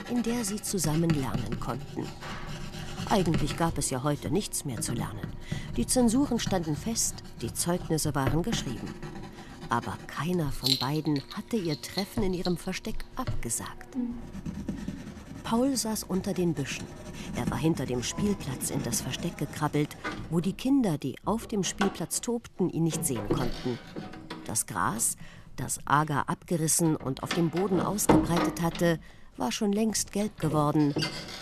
in der sie zusammen lernen konnten. Eigentlich gab es ja heute nichts mehr zu lernen. Die Zensuren standen fest, die Zeugnisse waren geschrieben. Aber keiner von beiden hatte ihr Treffen in ihrem Versteck abgesagt. Paul saß unter den Büschen. Er war hinter dem Spielplatz in das Versteck gekrabbelt, wo die Kinder, die auf dem Spielplatz tobten, ihn nicht sehen konnten. Das Gras, das Aga abgerissen und auf dem Boden ausgebreitet hatte, war schon längst gelb geworden,